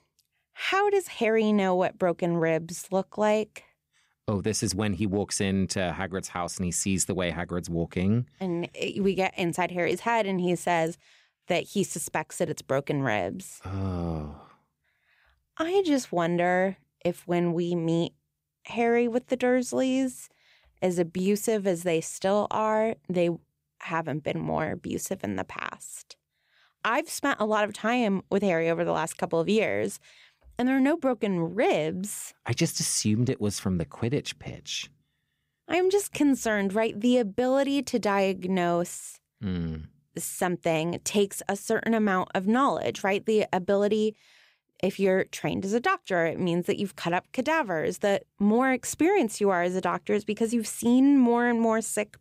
How does Harry know what broken ribs look like? Oh, this is when he walks into Hagrid's house and he sees the way Hagrid's walking. And we get inside Harry's head and he says that he suspects that it's broken ribs. Oh. I just wonder if when we meet Harry with the Dursleys as abusive as they still are, they haven't been more abusive in the past. I've spent a lot of time with Harry over the last couple of years, and there are no broken ribs. I just assumed it was from the Quidditch pitch. I'm just concerned, right? The ability to diagnose mm. something takes a certain amount of knowledge, right? The ability, if you're trained as a doctor, it means that you've cut up cadavers, the more experienced you are as a doctor is because you've seen more and more sick